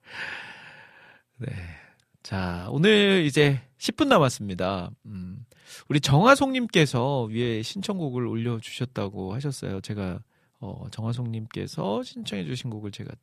네, 자 오늘 이제 10분 남았습니다 음, 우리 정화송님께서 위에 신청곡을 올려주셨다고 하셨어요 제가 어, 정화송님께서 신청해 주신 곡을 제가